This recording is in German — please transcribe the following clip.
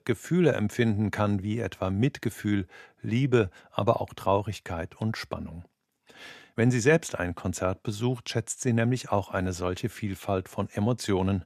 Gefühle empfinden kann, wie etwa Mitgefühl, Liebe, aber auch Traurigkeit und Spannung. Wenn sie selbst ein Konzert besucht, schätzt sie nämlich auch eine solche Vielfalt von Emotionen,